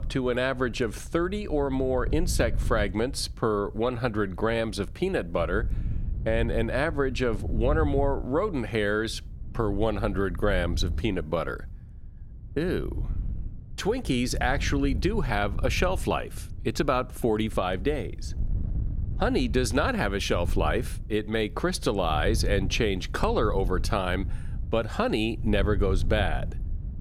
to an average of 30 or more insect fragments per 100 grams of peanut butter, and an average of one or more rodent hairs per 100 grams of peanut butter. ooh twinkies actually do have a shelf life it's about 45 days honey does not have a shelf life it may crystallize and change color over time but honey never goes bad.